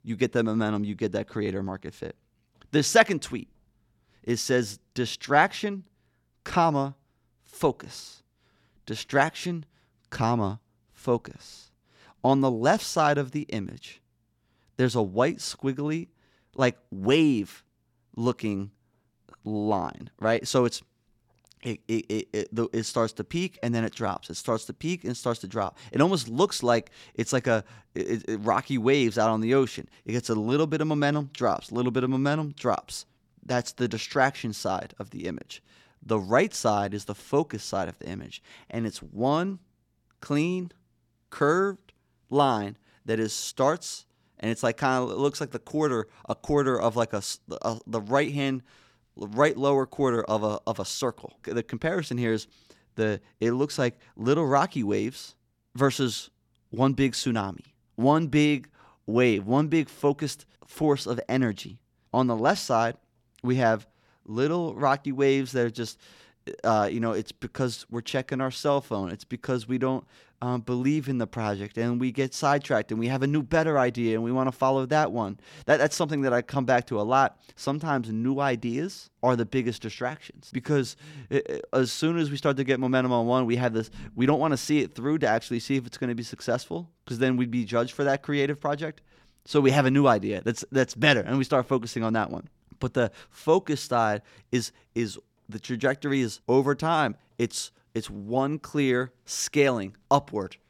you get that momentum, you get that creator market fit. The second tweet it says distraction comma focus distraction comma focus on the left side of the image there's a white squiggly like wave looking line right so it's it, it, it, it, it starts to peak and then it drops it starts to peak and it starts to drop it almost looks like it's like a it, it, rocky waves out on the ocean it gets a little bit of momentum drops a little bit of momentum drops that's the distraction side of the image. The right side is the focus side of the image. and it's one clean curved line that is starts and it's like kind of it looks like the quarter a quarter of like a, a the right hand right lower quarter of a, of a circle. The comparison here is the it looks like little rocky waves versus one big tsunami, one big wave, one big focused force of energy on the left side, we have little rocky waves that are just uh, you know it's because we're checking our cell phone it's because we don't um, believe in the project and we get sidetracked and we have a new better idea and we want to follow that one that, that's something that i come back to a lot sometimes new ideas are the biggest distractions because it, as soon as we start to get momentum on one we have this we don't want to see it through to actually see if it's going to be successful because then we'd be judged for that creative project so we have a new idea that's, that's better and we start focusing on that one but the focus side is is the trajectory is over time it's it's one clear scaling upward